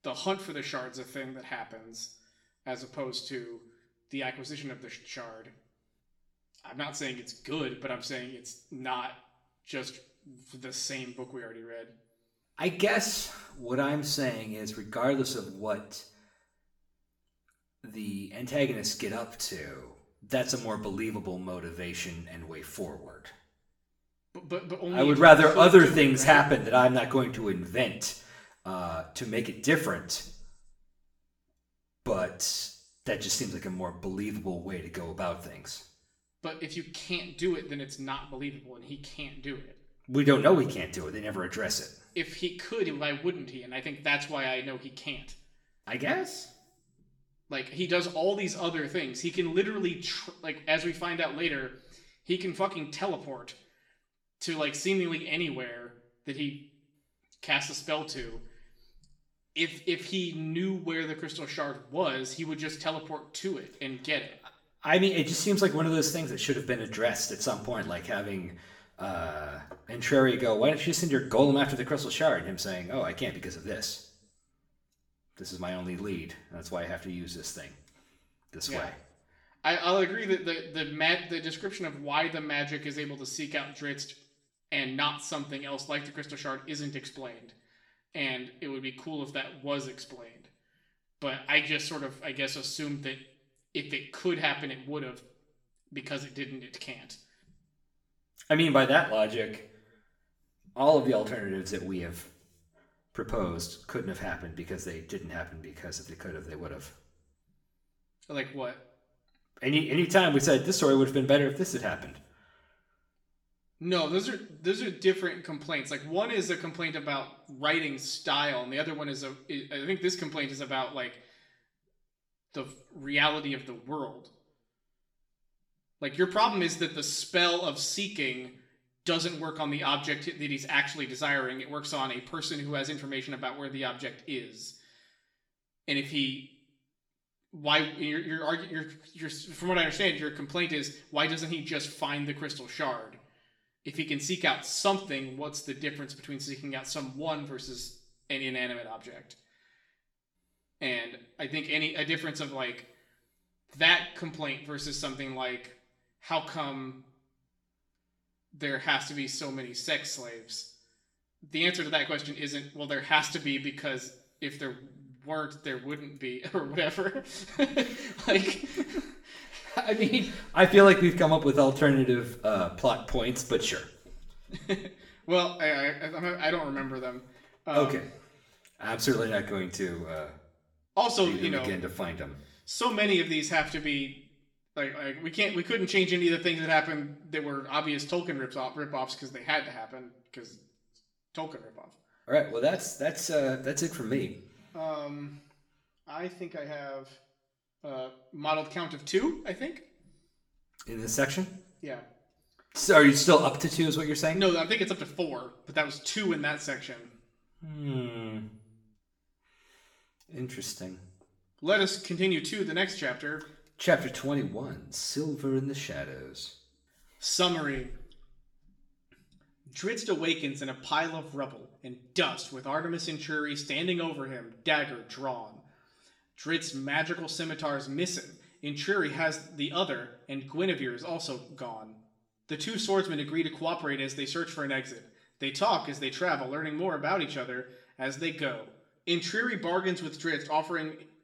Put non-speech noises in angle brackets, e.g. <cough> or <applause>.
the hunt for the shards a thing that happens, as opposed to the acquisition of the shard. I'm not saying it's good, but I'm saying it's not just the same book we already read. I guess what I'm saying is, regardless of what the antagonists get up to, that's a more believable motivation and way forward. But, but, but only I would rather other things it, right? happen that I'm not going to invent uh, to make it different. But that just seems like a more believable way to go about things. But if you can't do it, then it's not believable, and he can't do it. We don't know he can't do it. They never address it. If he could, why wouldn't he? And I think that's why I know he can't. I guess, like he does all these other things. He can literally, tr- like, as we find out later, he can fucking teleport to like seemingly anywhere that he casts a spell to. If if he knew where the crystal shard was, he would just teleport to it and get it. I mean, it just seems like one of those things that should have been addressed at some point, like having. Uh, and Trary go, why don't you just send your golem after the crystal shard? And him saying, "Oh, I can't because of this. This is my only lead, and that's why I have to use this thing this yeah. way." I, I'll agree that the the, mad, the description of why the magic is able to seek out Dritz and not something else like the crystal shard isn't explained, and it would be cool if that was explained. But I just sort of, I guess, assumed that if it could happen, it would have, because it didn't, it can't. I mean by that logic all of the alternatives that we have proposed couldn't have happened because they didn't happen because if they could have they would have. Like what? Any any time we said this story would have been better if this had happened. No, those are those are different complaints. Like one is a complaint about writing style and the other one is a I think this complaint is about like the reality of the world. Like, your problem is that the spell of seeking doesn't work on the object that he's actually desiring. It works on a person who has information about where the object is. And if he. Why. You're, you're argu- you're, you're, from what I understand, your complaint is why doesn't he just find the crystal shard? If he can seek out something, what's the difference between seeking out someone versus an inanimate object? And I think any a difference of, like, that complaint versus something like. How come there has to be so many sex slaves? The answer to that question isn't well. There has to be because if there weren't, there wouldn't be, or whatever. <laughs> like, I mean, I feel like we've come up with alternative uh, plot points, but sure. <laughs> well, I, I I don't remember them. Um, okay, I'm certainly not going to. Uh, also, you know, begin to find them. So many of these have to be. Like like we can't we couldn't change any of the things that happened that were obvious token rips off ripoffs because they had to happen because token ripoff. Alright, well that's that's uh that's it for me. Um I think I have a modeled count of two, I think. In this section? Yeah. So are you still up to two is what you're saying? No, I think it's up to four, but that was two in that section. Hmm. Interesting. Let us continue to the next chapter. Chapter 21 Silver in the Shadows Summary Dritz awakens in a pile of rubble and dust with Artemis and Triri standing over him, dagger drawn. Dritz's magical scimitar is missing. Intrury has the other, and Guinevere is also gone. The two swordsmen agree to cooperate as they search for an exit. They talk as they travel, learning more about each other as they go. Intrury bargains with Dritz, offering